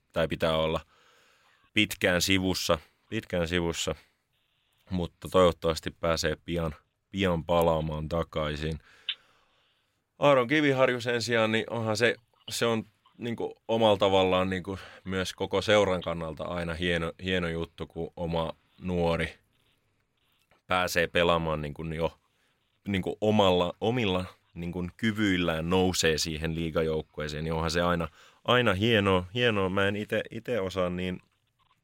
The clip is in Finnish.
tai pitää olla pitkään sivussa, pitkään sivussa mutta toivottavasti pääsee pian, pian palaamaan takaisin. Aaron Kiviharju sen sijaan, niin onhan se, se on niin omalla tavallaan niin myös koko seuran kannalta aina hieno, hieno, juttu, kun oma nuori pääsee pelaamaan niin jo niin omalla, omilla niin kyvyillään nousee siihen liigajoukkueeseen, niin onhan se aina, aina hienoa, ite Mä en itse osaa, niin